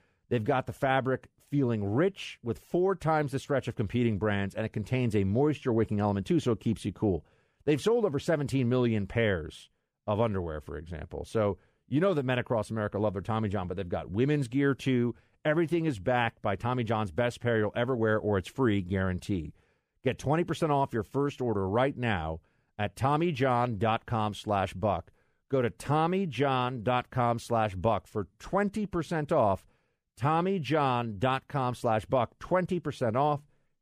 They've got the fabric feeling rich with four times the stretch of competing brands, and it contains a moisture wicking element too, so it keeps you cool. They've sold over 17 million pairs of underwear, for example. So you know that men across America love their Tommy John, but they've got women's gear too. Everything is backed by Tommy John's best pair you'll ever wear, or it's free, guarantee. Get twenty percent off your first order right now at Tommyjohn.com slash buck. Go to tommyjohn.com dot slash buck for twenty percent off. tommyjohn.com dot slash buck twenty percent off.